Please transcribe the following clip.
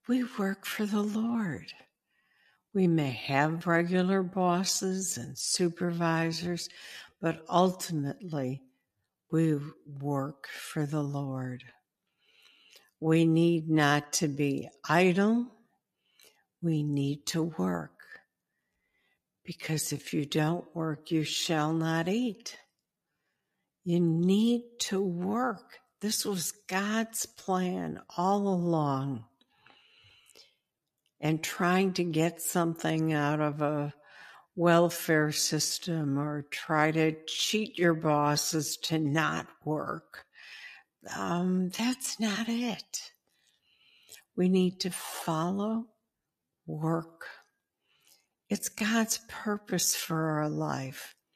We work for the Lord. We may have regular bosses and supervisors, but ultimately we work for the Lord. We need not to be idle, we need to work. Because if you don't work, you shall not eat. You need to work. This was God's plan all along. And trying to get something out of a welfare system or try to cheat your bosses to not work, um, that's not it. We need to follow work. It's God's purpose for our life.